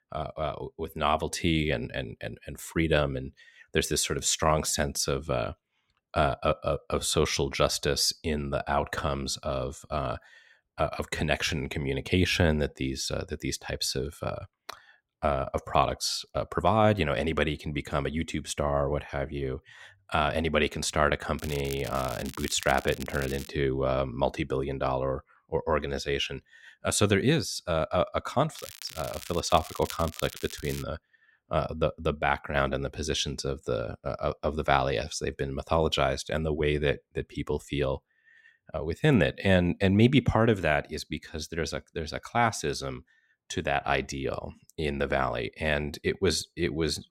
uh, uh, with novelty and, and and and freedom, and there's this sort of strong sense of uh, uh, of, of social justice in the outcomes of uh, of connection and communication that these uh, that these types of uh, uh, of products uh, provide you know anybody can become a YouTube star or what have you uh, anybody can start a company uh, and bootstrap it and turn it into a multi billion dollar or organization uh, so there is a, a conflict a philosophical conflict between the uh, the the background and the positions of the uh, of the valley as they've been mythologized and the way that that people feel uh, within it and and maybe part of that is because there's a there's a classism to that ideal in the valley and it was it was